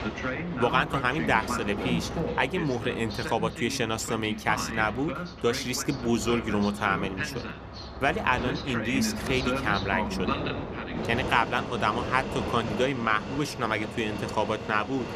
واقعا تو همین ده سال پیش اگه مهر انتخابات توی شناسنامه کسی نبود داشت ریسک بزرگی رو متحمل می شد. ولی الان این ریسک خیلی کم رنگ شده. یعنی قبلا آدما حتی کاندیدای محبوبشون هم اگه توی انتخابات نبود